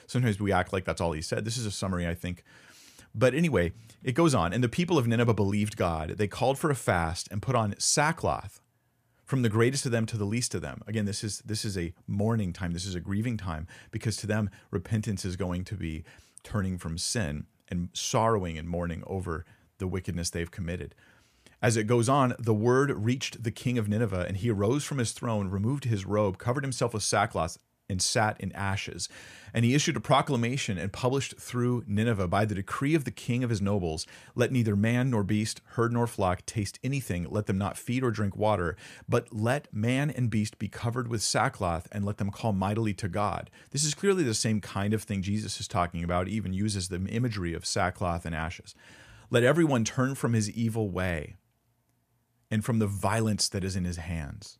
sometimes we act like that's all he said this is a summary i think but anyway it goes on and the people of Nineveh believed god they called for a fast and put on sackcloth from the greatest of them to the least of them again this is this is a mourning time this is a grieving time because to them repentance is going to be turning from sin and sorrowing and mourning over the wickedness they've committed as it goes on the word reached the king of nineveh and he arose from his throne removed his robe covered himself with sackcloth and sat in ashes and he issued a proclamation and published through nineveh by the decree of the king of his nobles let neither man nor beast herd nor flock taste anything let them not feed or drink water but let man and beast be covered with sackcloth and let them call mightily to god this is clearly the same kind of thing jesus is talking about he even uses the imagery of sackcloth and ashes let everyone turn from his evil way and from the violence that is in his hands